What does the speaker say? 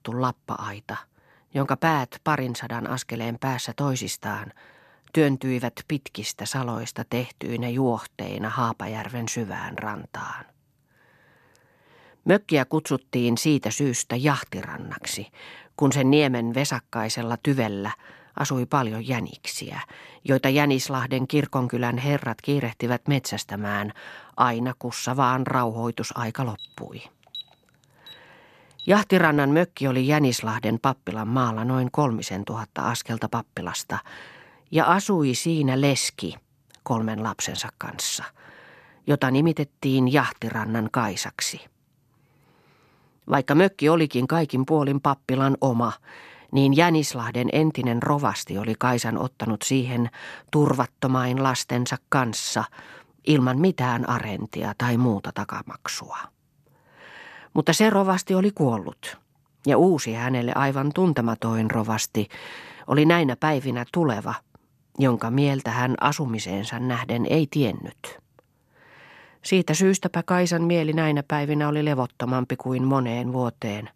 lappaaita, jonka päät parin sadan askeleen päässä toisistaan työntyivät pitkistä saloista tehtyinä juohteina Haapajärven syvään rantaan. Mökkiä kutsuttiin siitä syystä jahtirannaksi, kun sen niemen vesakkaisella tyvellä asui paljon jäniksiä, joita Jänislahden kirkonkylän herrat kiirehtivät metsästämään aina kussa vaan rauhoitusaika loppui. Jahtirannan mökki oli Jänislahden pappilan maalla noin kolmisen tuhatta askelta pappilasta ja asui siinä leski kolmen lapsensa kanssa, jota nimitettiin Jahtirannan kaisaksi. Vaikka mökki olikin kaikin puolin pappilan oma, niin Jänislahden entinen rovasti oli Kaisan ottanut siihen turvattomain lastensa kanssa, ilman mitään arentia tai muuta takamaksua. Mutta se rovasti oli kuollut, ja uusi hänelle aivan tuntematon rovasti oli näinä päivinä tuleva, jonka mieltä hän asumiseensa nähden ei tiennyt. Siitä syystäpä Kaisan mieli näinä päivinä oli levottomampi kuin moneen vuoteen.